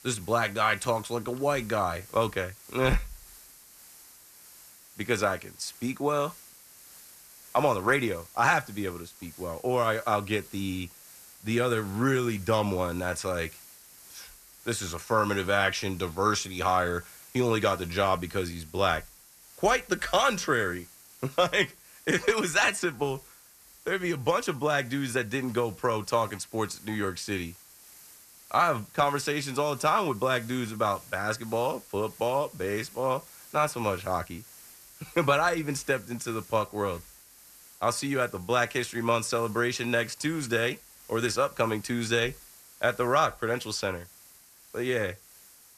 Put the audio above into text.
this black guy talks like a white guy okay Because I can speak well, I'm on the radio. I have to be able to speak well, or I, I'll get the the other really dumb one that's like, this is affirmative action, diversity hire. He only got the job because he's black. Quite the contrary. like if it was that simple, there'd be a bunch of black dudes that didn't go pro talking sports at New York City. I have conversations all the time with black dudes about basketball, football, baseball, not so much hockey. But I even stepped into the puck world. I'll see you at the Black History Month celebration next Tuesday or this upcoming Tuesday at the Rock Prudential Center. But yeah,